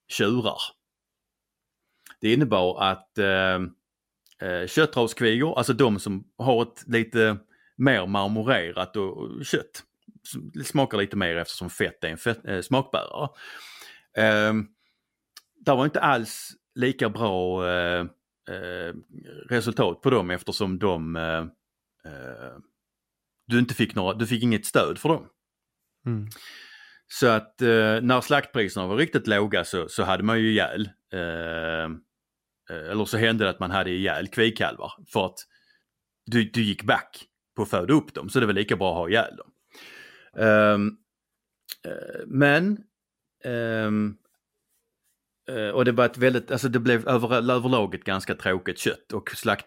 tjurar. Det innebar att eh, köttraskvigor, alltså de som har ett lite mer marmorerat och, och kött, som smakar lite mer eftersom fett är en fett, eh, smakbärare. Eh, det var inte alls lika bra eh, eh, resultat på dem eftersom de eh, Uh, du, inte fick några, du fick inget stöd för dem. Mm. Så att uh, när slaktpriserna var riktigt låga så, så hade man ju ihjäl, uh, uh, eller så hände det att man hade ihjäl kvigkalvar för att du, du gick back på att föda upp dem, så det var lika bra att ha ihjäl dem. Um, uh, men, um, uh, och det var ett väldigt, alltså det blev över, överlag ett ganska tråkigt kött och